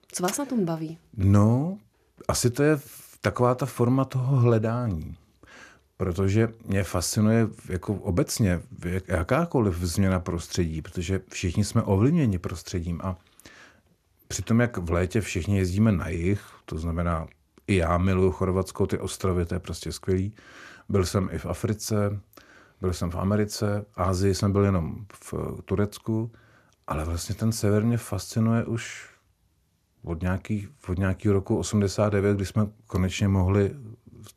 Co vás na tom baví? No, asi to je taková ta forma toho hledání, protože mě fascinuje jako obecně jakákoliv změna prostředí, protože všichni jsme ovlivněni prostředím a přitom, jak v létě všichni jezdíme na jich, to znamená, i já miluju Chorvatskou, ty ostrovy, to je prostě skvělý. Byl jsem i v Africe, byl jsem v Americe, v Ázii jsem byl jenom v Turecku, ale vlastně ten sever mě fascinuje už od nějakého od roku 89, kdy jsme konečně mohli